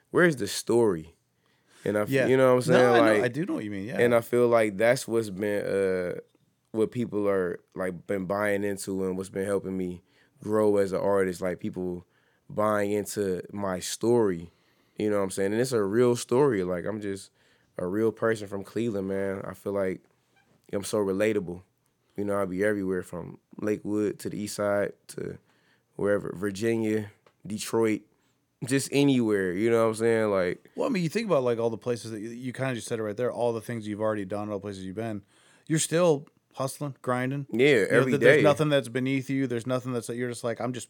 where's the story and i feel yeah. you know what i'm saying no, I like i do know what you mean yeah and i feel like that's what's been uh, what people are like been buying into and what's been helping me grow as an artist like people buying into my story you know what i'm saying and it's a real story like i'm just a real person from cleveland man i feel like i'm so relatable you know i'll be everywhere from lakewood to the east side to wherever virginia detroit just anywhere you know what i'm saying like well i mean you think about like all the places that you, you kind of just said it right there all the things you've already done all the places you've been you're still hustling grinding Yeah, every you know, th- there's day. nothing that's beneath you there's nothing that's you're just like i'm just